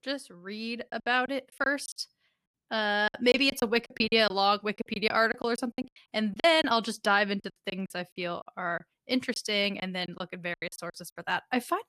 just read about it first uh, maybe it's a wikipedia a log wikipedia article or something and then i'll just dive into the things i feel are interesting and then look at various sources for that i find